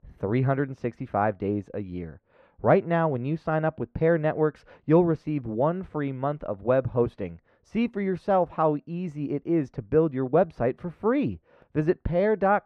365 days a year. Right now when you sign up with Pair Networks, you'll receive one free month of web hosting. See for yourself how easy it is to build your website for free. Visit